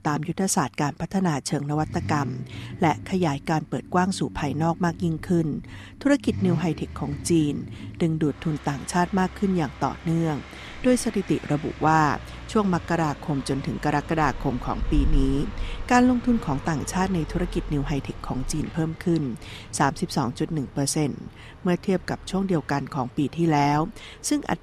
ตามยุทธศาสตร์การพัฒนาเชิงนวัตกรรมและขยายการเปิดกว้างสู่ภายนอกมากยิ่งขึ้นธุรกิจนิวไฮเทคของจีนดึงดูดทุนต่างชาติมากขึ้นอย่างต่อเนื่องด้วยสถิติระบุว่าช่วงมกราคมจนถึงกรกฎาคมของปีนี้การลงทุนของต่างชาติในธุรกิจนิวไฮเทคของจีนเพิ่มขึ้น32.1%เมื่อเทียบกับช่วงเดียวกันของปีที่แล้วซึ่งอั